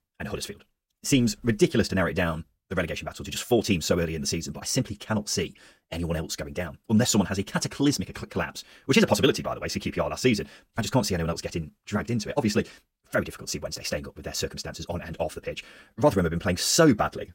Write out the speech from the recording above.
and Huddersfield. Seems ridiculous to narrow it down. The relegation battle to just four teams so early in the season, but I simply cannot see anyone else going down unless someone has a cataclysmic collapse, which is a possibility, by the way. See, QPR last season, I just can't see anyone else getting dragged into it. Obviously, very difficult to see Wednesday staying up with their circumstances on and off the pitch. Rotherham have been playing so badly